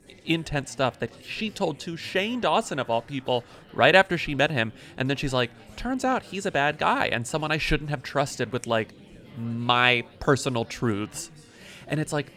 intense stuff that she told to Shane Dawson, of all people, right after she met him. And then she's like, turns out he's a bad guy and someone I shouldn't have trusted with, like, my personal truths. And it's like